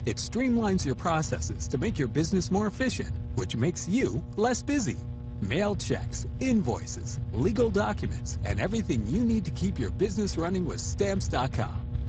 It streamlines your processes to make your business more efficient, which makes you less busy. Mail checks, invoices, legal documents, and everything you need to keep your business running with Stamps.com